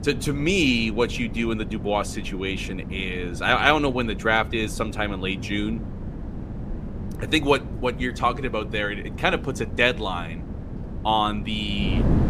T- to me, what you do in the Dubois situation is I I don't know when the draft is. Sometime in late June. I think what what you're talking about there it, it kind of puts a deadline on the